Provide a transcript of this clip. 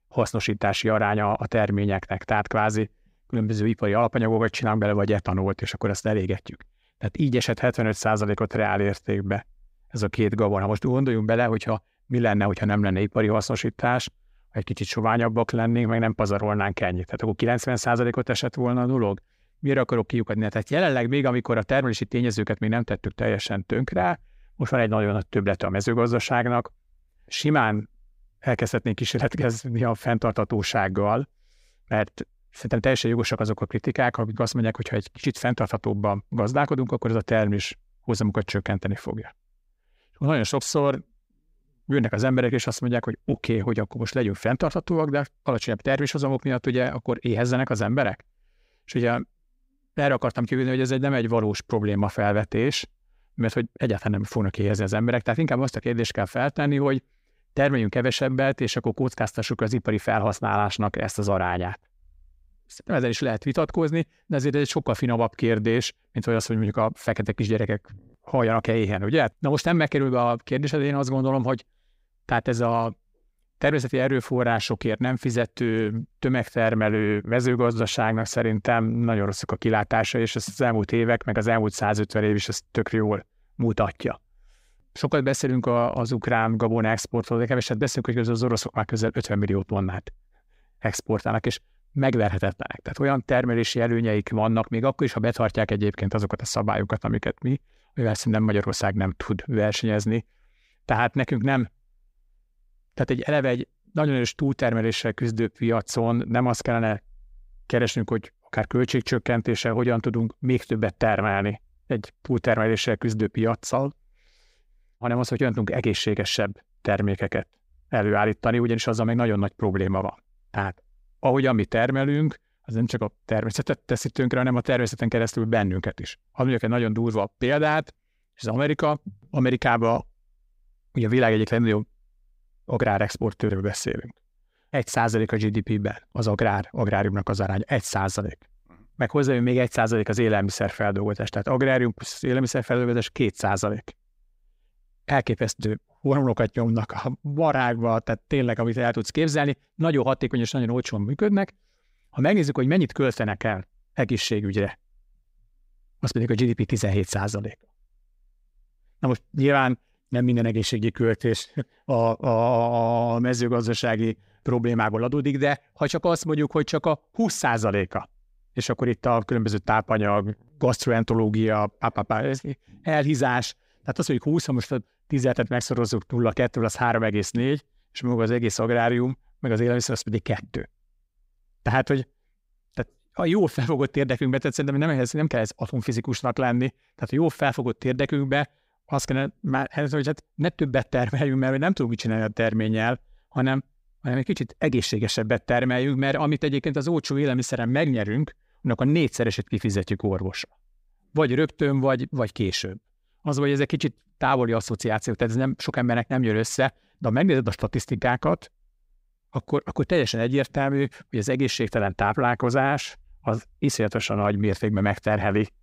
hasznosítási aránya a terményeknek, tehát kvázi különböző ipari alapanyagokat csinálunk bele, vagy etanolt, és akkor ezt elégetjük. Tehát így esett 75 ot reál értékbe ez a két gavar. Ha Most gondoljunk bele, hogyha mi lenne, hogyha nem lenne ipari hasznosítás, egy kicsit soványabbak lennénk, meg nem pazarolnánk ennyit. Tehát akkor 90 ot esett volna a dolog? Miért akarok kiukadni? Tehát jelenleg még, amikor a termelési tényezőket mi nem tettük teljesen tönkre, most van egy nagyon nagy töblete a mezőgazdaságnak. Simán elkezdhetnénk kísérletkezni a fenntartatósággal, mert szerintem teljesen jogosak azok a kritikák, akik azt mondják, hogy ha egy kicsit fenntarthatóbban gazdálkodunk, akkor ez a termés hozzamukat csökkenteni fogja. És most nagyon sokszor jönnek az emberek, és azt mondják, hogy oké, okay, hogy akkor most legyünk fenntarthatóak, de alacsonyabb termés hozamok miatt, ugye, akkor éhezzenek az emberek. És ugye erre akartam kívülni, hogy ez egy nem egy valós probléma felvetés, mert hogy egyáltalán nem fognak érezni az emberek. Tehát inkább azt a kérdést kell feltenni, hogy termeljünk kevesebbet, és akkor kockáztassuk az ipari felhasználásnak ezt az arányát. Szerintem ezzel is lehet vitatkozni, de ezért ez egy sokkal finomabb kérdés, mint hogy az, hogy mondjuk a fekete kisgyerekek halljanak-e éhen, ugye? Na most nem megkerül be a kérdésed, én azt gondolom, hogy tehát ez a természeti erőforrásokért nem fizető, tömegtermelő vezőgazdaságnak szerintem nagyon rosszak a kilátása, és ezt az elmúlt évek, meg az elmúlt 150 év is ezt tök jól mutatja. Sokat beszélünk az ukrán gabona exportról, de keveset hát beszélünk, hogy az oroszok már közel 50 millió tonnát exportálnak, és megverhetetlenek. Tehát olyan termelési előnyeik vannak, még akkor is, ha betartják egyébként azokat a szabályokat, amiket mi, mivel szerintem Magyarország nem tud versenyezni. Tehát nekünk nem tehát egy eleve egy nagyon erős túltermeléssel küzdő piacon nem azt kellene keresnünk, hogy akár költségcsökkentéssel hogyan tudunk még többet termelni egy túltermeléssel küzdő piacsal, hanem az, hogy hogyan egészségesebb termékeket előállítani, ugyanis azzal még nagyon nagy probléma van. Tehát ahogy mi termelünk, az nem csak a természetet teszi rá, hanem a természeten keresztül bennünket is. Ha mondjuk egy nagyon durva a példát, és az Amerika, Amerikába, ugye a világ egyik legnagyobb agrárexportőről beszélünk. 1 a GDP-ben az agrár, agráriumnak az aránya, 1 százalék. Meg még 1 százalék az élelmiszerfeldolgozás, tehát agrárium plusz az élelmiszerfeldolgozás 2 százalék. Elképesztő hormonokat nyomnak a barágba, tehát tényleg, amit el tudsz képzelni, nagyon hatékony és nagyon olcsón működnek. Ha megnézzük, hogy mennyit költenek el egészségügyre, az pedig a GDP 17 Na most nyilván nem minden egészségi költés a, a, a, mezőgazdasági problémából adódik, de ha csak azt mondjuk, hogy csak a 20 a és akkor itt a különböző tápanyag, gasztroentológia, elhízás, tehát az, hogy 20, ha most a 10 megszorozzuk 02- 2 az 3,4, és maga az egész agrárium, meg az élelmiszer, az pedig kettő. Tehát, hogy tehát a jó felfogott érdekünkbe, tehát szerintem nem, ez, nem kell ez atomfizikusnak lenni, tehát a jó felfogott érdekünkbe, azt kellene, hogy hát ne többet termeljünk, mert nem tudunk mit csinálni a terménnyel, hanem, hanem egy kicsit egészségesebbet termeljünk, mert amit egyébként az olcsó élelmiszeren megnyerünk, annak a négyszereset kifizetjük orvosa. Vagy rögtön, vagy, vagy később. Az, hogy ez egy kicsit távoli asszociáció, tehát ez nem, sok embernek nem jön össze, de ha megnézed a statisztikákat, akkor, akkor teljesen egyértelmű, hogy az egészségtelen táplálkozás az iszonyatosan nagy mértékben megterheli